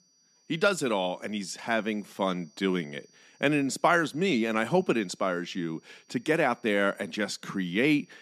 he does it all and he's having fun doing it. And it inspires me and I hope it inspires you to get out there and just create